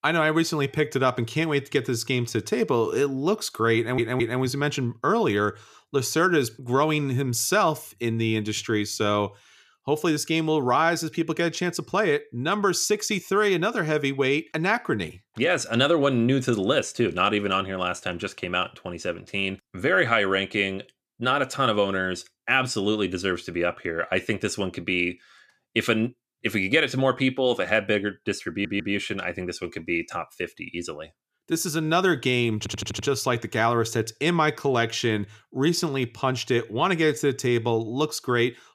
I know I recently picked it up and can't wait to get this game to the table. It looks great. And as you mentioned earlier, Lacerda is growing himself in the industry. So hopefully this game will rise as people get a chance to play it number 63 another heavyweight anachrony yes another one new to the list too not even on here last time just came out in 2017 very high ranking not a ton of owners absolutely deserves to be up here i think this one could be if an if we could get it to more people if it had bigger distribution i think this one could be top 50 easily this is another game just like the galaxy that's in my collection recently punched it want to get it to the table looks great